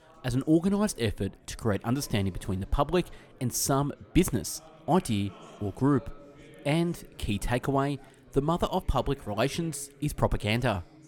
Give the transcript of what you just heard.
as an organized effort to create understanding between the public and some business, idea, or group. And, key takeaway the mother of public relations is propaganda.